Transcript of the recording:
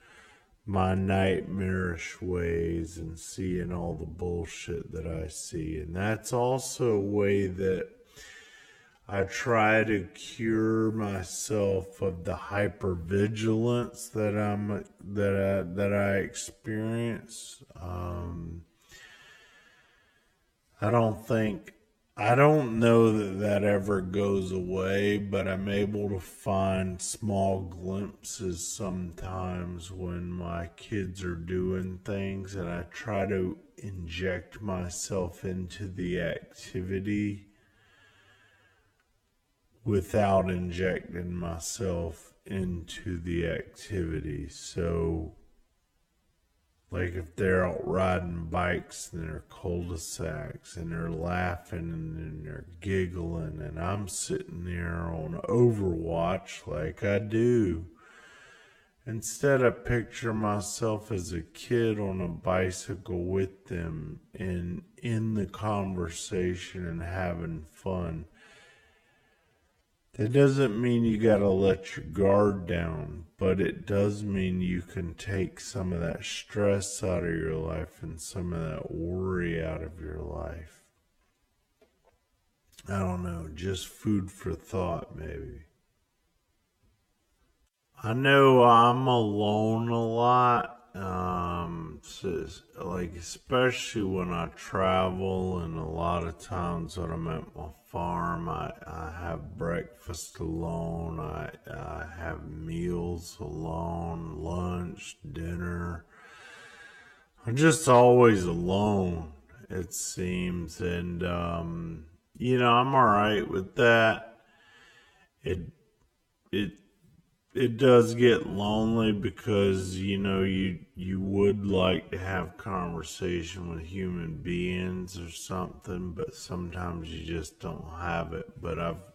my nightmarish ways and seeing all the bullshit that I see. And that's also a way that I try to cure myself of the hypervigilance that, I'm, that, I, that I experience. Um, I don't think, I don't know that that ever goes away, but I'm able to find small glimpses sometimes when my kids are doing things. And I try to inject myself into the activity without injecting myself into the activity. So like if they're out riding bikes in their cul-de-sacs and they're laughing and they're giggling and I'm sitting there on Overwatch like I do instead of picture myself as a kid on a bicycle with them and in the conversation and having fun that doesn't mean you got to let your guard down but it does mean you can take some of that stress out of your life and some of that worry out of your life i don't know just food for thought maybe I know I'm alone a lot, um, so like especially when I travel, and a lot of times when I'm at my farm, I, I have breakfast alone, I, I have meals alone, lunch, dinner. I'm just always alone, it seems, and um, you know I'm all right with that. It it it does get lonely because you know you you would like to have conversation with human beings or something, but sometimes you just don't have it. But I've,